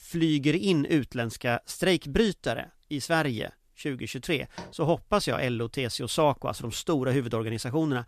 flyger in utländska strejkbrytare i Sverige 2023, så hoppas jag LO, TESI och Saco, alltså de stora huvudorganisationerna,